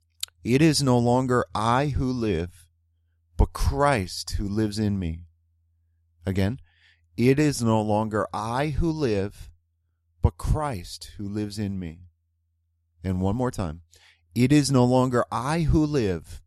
It is no longer I who live, but Christ who lives in me. Again, it is no longer I who live, but Christ who lives in me. And one more time, it is no longer I who live